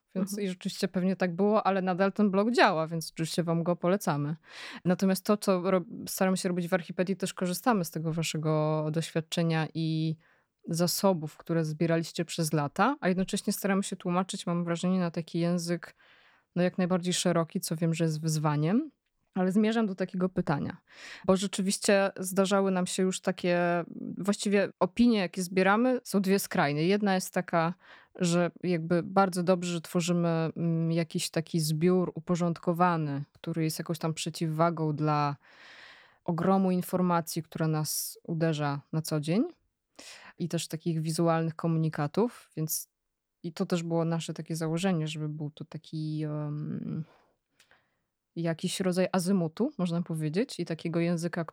więc mhm. i rzeczywiście pewnie tak było, ale nadal ten blog działa, więc oczywiście wam go polecamy. Natomiast to, co ro- staramy się robić w Archipedii, też korzystamy z tego waszego doświadczenia i zasobów, które zbieraliście przez lata, a jednocześnie staramy się tłumaczyć, mam wrażenie, na taki język, no jak najbardziej szeroki, co wiem, że jest wyzwaniem. Ale zmierzam do takiego pytania, bo rzeczywiście zdarzały nam się już takie, właściwie opinie, jakie zbieramy, są dwie skrajne. Jedna jest taka, że jakby bardzo dobrze, że tworzymy jakiś taki zbiór uporządkowany, który jest jakoś tam przeciwwagą dla ogromu informacji, która nas uderza na co dzień i też takich wizualnych komunikatów, więc i to też było nasze takie założenie, żeby był to taki. Um, Jakiś rodzaj azymutu, można powiedzieć, i takiego języka,